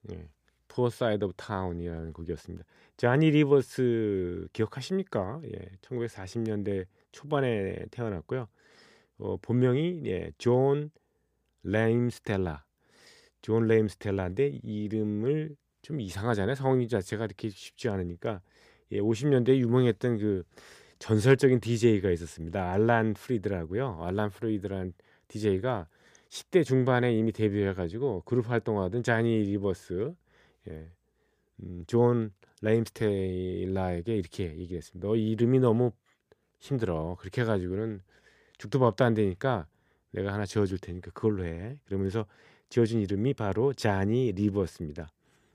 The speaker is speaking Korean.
예, Poor side of town이라는 곡이었습니다. 잔니 리버스 기억하십니까? 예. 1940년대 초반에 태어났고요. 어 본명이 예, 존 램스텔라, 존 램스텔라인데 이름을 좀 이상하잖아요. 성인 자체가 이렇게 쉽지 않으니까. 예, 50년대에 유명했던 그 전설적인 DJ가 있었습니다. 알란 프리드라고요. 알란 프리드라는 DJ가 10대 중반에 이미 데뷔해가지고 그룹 활동하던 자니 리버스, 예, 음, 존라임스테인라에게 이렇게 얘기했습니다. 너 이름이 너무 힘들어. 그렇게 해가지고는 죽도 밥도 안 되니까 내가 하나 지어줄 테니까 그걸로 해. 그러면서 지어준 이름이 바로 자니 리버스입니다.